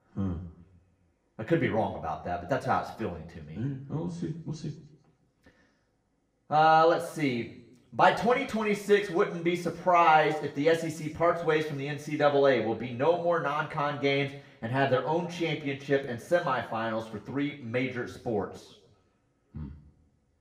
Huh. I could be wrong about that, but that's how it's feeling to me. Eh, well, we'll see. We'll see. Uh, let's see. By 2026, wouldn't be surprised if the SEC parts ways from the NCAA will be no more non con games and have their own championship and semifinals for three major sports. Hmm.